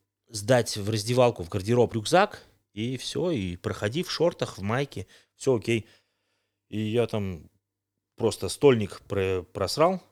сдать в раздевалку, в гардероб рюкзак, и все, и проходи в шортах, в майке, все окей. И я там просто стольник просрал.